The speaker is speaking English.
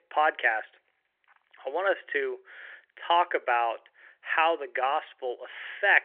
podcast, I want us to talk about how the gospel